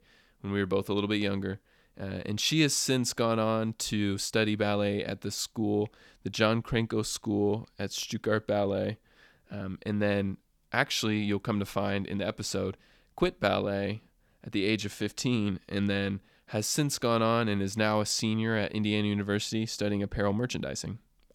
when we were both a little bit younger. Uh, and she has since gone on to study ballet at the school, the John Cranko School at Stuttgart Ballet. Um, and then actually you'll come to find in the episode Quit Ballet at the age of 15 and then has since gone on and is now a senior at Indiana University studying apparel merchandising.